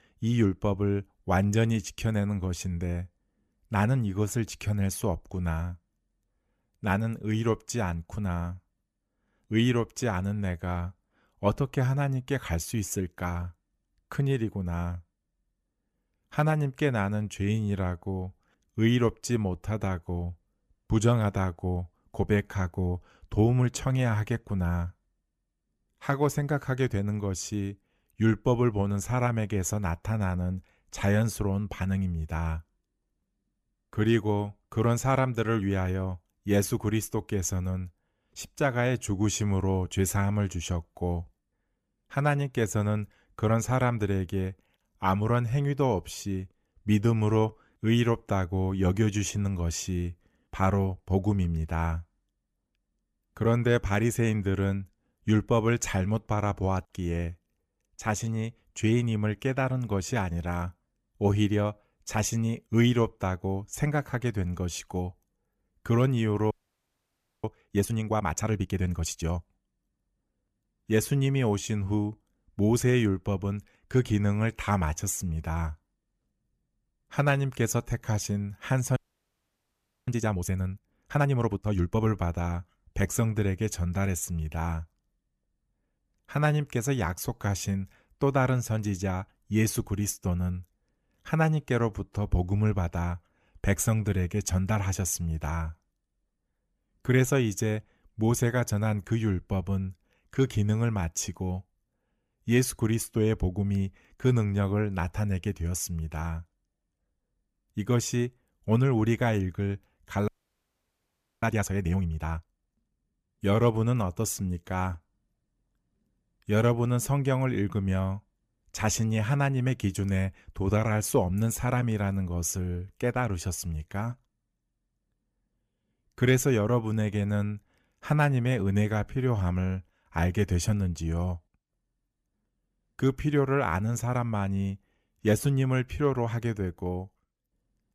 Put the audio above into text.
이 율법을 완전히 지켜내는 것인데 나는 이것을 지켜낼 수 없구나. 나는 의롭지 않구나. 의롭지 않은 내가 어떻게 하나님께 갈수 있을까? 큰일이구나. 하나님께 나는 죄인이라고 의롭지 못하다고 부정하다고 고백하고 도움을 청해야 하겠구나. 하고 생각하게 되는 것이 율법을 보는 사람에게서 나타나는 자연스러운 반응입니다. 그리고 그런 사람들을 위하여 예수 그리스도께서는 십자가에 죽으심으로 죄 사함을 주셨고 하나님께서는 그런 사람들에게 아무런 행위도 없이 믿음으로 의롭다고 여겨 주시는 것이 바로 복음입니다. 그런데 바리새인들은 율법을 잘못 바라보았기에 자신이 죄인임을 깨달은 것이 아니라 오히려 자신이 의롭다고 생각하게 된 것이고, 그런 이유로 예수님과 마찰을 빚게 된 것이지요. 예수님이 오신 후 모세의 율법은 그 기능을 다 마쳤습니다. 하나님께서 택하신 한 선지자 모세는 하나님으로부터 율법을 받아 백성들에게 전달했습니다. 하나님께서 약속하신 또 다른 선지자 예수 그리스도는 하나님께로부터 복음을 받아 백성들에게 전달하셨습니다. 그래서 이제 모세가 전한 그 율법은 그 기능을 마치고 예수 그리스도의 복음이 그 능력을 나타내게 되었습니다. 이것이 오늘 우리가 읽을 갈라디아서의 내용입니다. 여러분은 어떻습니까? 여러분은 성경을 읽으며 자신이 하나님의 기준에 도달할 수 없는 사람이라는 것을 깨달으셨습니까? 그래서 여러분에게는 하나님의 은혜가 필요함을 알게 되셨는지요? 그 필요를 아는 사람만이 예수님을 필요로 하게 되고